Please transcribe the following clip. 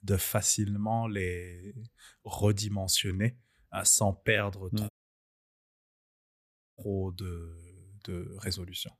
de facilement les redimensionner, hein, sans perdre mm. trop de, de résolution.